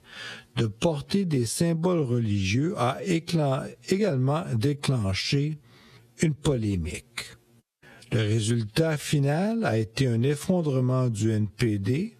de porter des symboles religieux, a également déclenché une polémique. Le résultat final a été un effondrement du NPD